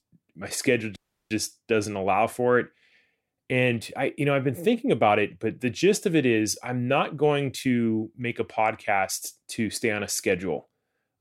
my schedule just doesn't allow for it. And I, you know, I've been thinking about it, but the gist of it is I'm not going to make a podcast to stay on a schedule